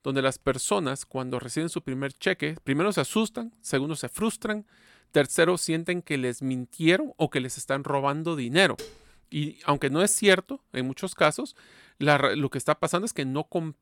donde las personas cuando reciben su primer cheque, primero se asustan, segundo se frustran, tercero sienten que les mintieron o que les están robando dinero. Y aunque no es cierto, en muchos casos, la, lo que está pasando es que no